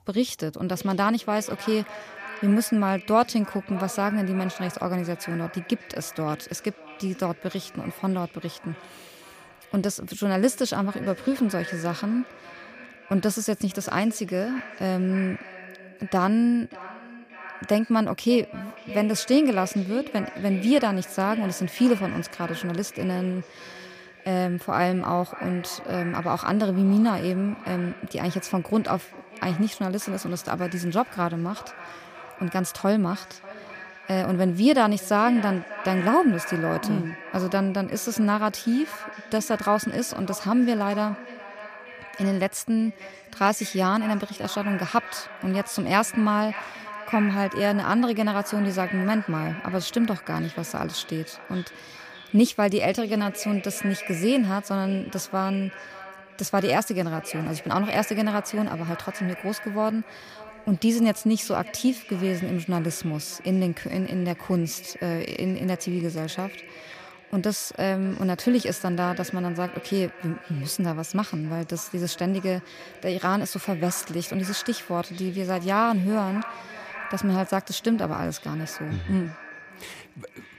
berichtet. Und dass man da nicht weiß, okay, wir müssen mal dorthin gucken, was sagen denn die Menschenrechtsorganisationen dort? Die gibt es dort. Es gibt die dort berichten und von dort berichten. Und das journalistisch einfach überprüfen solche Sachen. Und das ist jetzt nicht das Einzige. Ähm, dann denkt man, okay, wenn das stehen gelassen wird, wenn, wenn wir da nichts sagen, und es sind viele von uns gerade Journalistinnen, ähm, vor allem auch und, ähm, aber auch andere wie Mina eben, ähm, die eigentlich jetzt von Grund auf eigentlich nicht Journalistin ist und es aber diesen Job gerade macht, und ganz toll macht. Und wenn wir da nichts sagen, dann, dann glauben das die Leute. Mhm. Also dann, dann ist es ein Narrativ, das da draußen ist. Und das haben wir leider in den letzten 30 Jahren in der Berichterstattung gehabt. Und jetzt zum ersten Mal kommen halt eher eine andere Generation, die sagt: Moment mal, aber es stimmt doch gar nicht, was da alles steht. Und nicht, weil die ältere Generation das nicht gesehen hat, sondern das, waren, das war die erste Generation. Also ich bin auch noch erste Generation, aber halt trotzdem hier groß geworden. Und die sind jetzt nicht so aktiv gewesen im Journalismus, in, den, in, in der Kunst, in, in der Zivilgesellschaft. Und, das, ähm, und natürlich ist dann da, dass man dann sagt: Okay, wir müssen da was machen, weil das, dieses ständige, der Iran ist so verwestlicht und diese Stichworte, die wir seit Jahren hören, dass man halt sagt: das stimmt aber alles gar nicht so. Mhm. Hm.